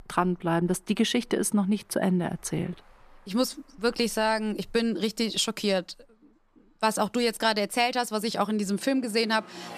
dranbleiben, dass die Geschichte ist noch nicht zu Ende erzählt. Ich muss wirklich sagen, ich bin richtig schockiert, was auch du jetzt gerade erzählt hast, was ich auch in diesem Film gesehen habe.